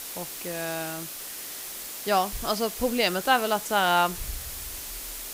Och eh, ja, alltså problemet är väl att säga.